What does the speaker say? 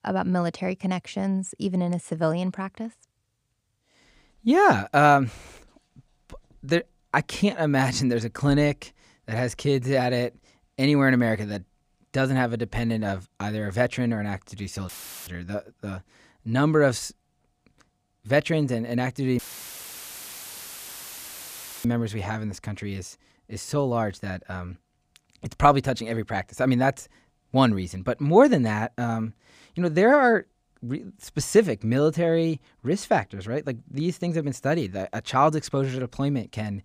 about military connections, even in a civilian practice? Yeah. Um, there, I can't imagine there's a clinic that has kids at it anywhere in America that doesn't have a dependent of either a veteran or an active duty soldier. The the number of s- veterans and, and active duty members we have in this country is, is so large that um, it's probably touching every practice. I mean, that's one reason, but more than that, um, you know, there are, Specific military risk factors, right? Like these things have been studied. That a child's exposure to deployment can